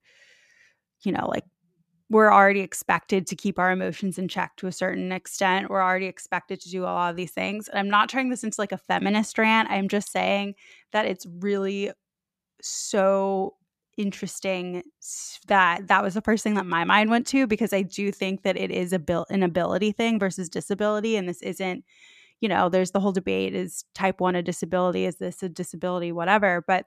you know, like, we're already expected to keep our emotions in check to a certain extent. We're already expected to do a lot of these things. And I'm not turning this into like a feminist rant. I'm just saying that it's really so interesting that that was the first thing that my mind went to because I do think that it is a built an ability thing versus disability. And this isn't, you know, there's the whole debate: is type one a disability? Is this a disability? Whatever. But